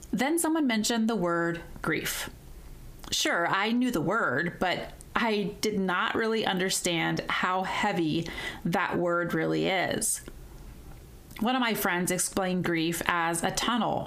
Then someone mentioned the word grief. Sure, I knew the word, but I did not really understand how heavy that word really is. One of my friends explained grief as a tunnel,